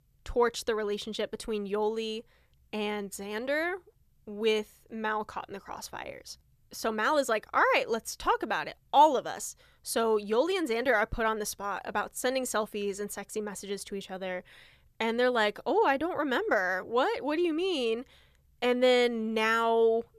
torch the relationship between Yoli and Xander with Mal caught in the crossfires. So Mal is like, all right, let's talk about it, all of us. So Yoli and Xander are put on the spot about sending selfies and sexy messages to each other. And they're like, oh, I don't remember. What? What do you mean? And then now